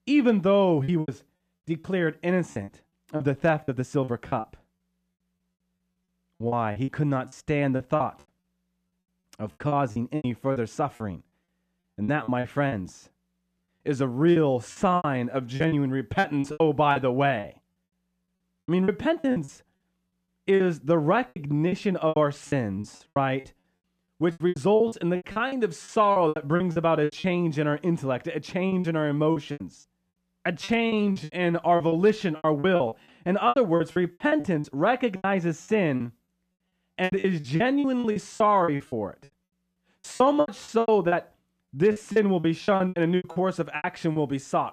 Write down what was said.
even though he was declared innocent of the theft of the silver cup. Why he could not stand the thought of causing any further suffering. And that, my friends, is a real sign of genuine repentance. Oh, by the way. I mean, repentance is the recognition of our sins, right? Which results in the kind of sorrow that brings about a change in our intellect, a change in our emotions, a change in our volition, our will. In other words, repentance recognizes sin. And is genuinely sorry for it. So much so that this sin will be shunned and a new course of action will be